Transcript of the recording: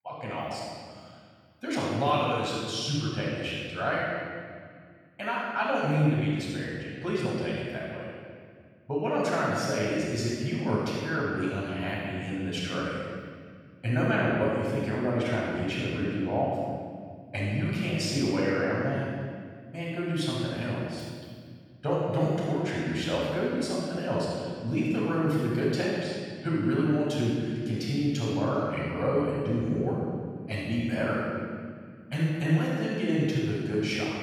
fucking awesome. There's a lot of those super technicians, right? And I, I don't mean to be disparaging. Please don't take it that way. But what I'm trying to say is is if you are terribly unhappy in this trade, and no matter what, you think everybody's trying to get you and rip you off, and you can't see a way around that, man, go do something else don't don't torture yourself, go do something else. Leave the room for the good techs who really want to continue to learn and grow and do more and be better and and let them get into the good